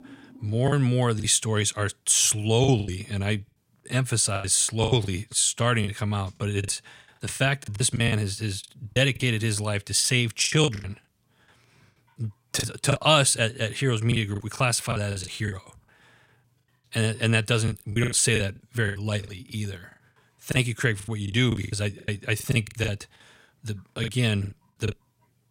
More and more of these stories are slowly, and I emphasize slowly starting to come out. But it's the fact that this man has, has dedicated his life to save children, to, to us at, at Heroes Media Group, we classify that as a hero. And and that doesn't we don't say that very lightly either. Thank you, Craig, for what you do because I I, I think that the, again, the